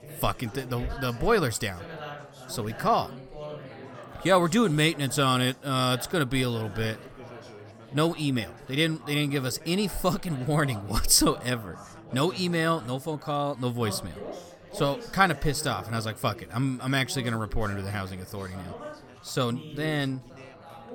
"Fucking th- the the boiler's down. So we call." Yeah, we're doing maintenance on it. Uh, it's going to be a little bit no email. They didn't they didn't give us any fucking warning whatsoever. No email, no phone call, no voicemail. So, kind of pissed off and I was like, "Fuck it. I'm I'm actually going to report into the housing authority now." So, then